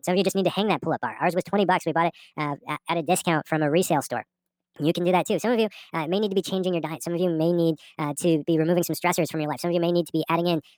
some of you just need to hang that pull-up bar ours was 20 bucks we bought it uh, at a discount from a resale store you can do that too. Some of you uh, may need to be changing your diet. Some of you may need uh, to be removing some stressors from your life. Some of you may need to be adding in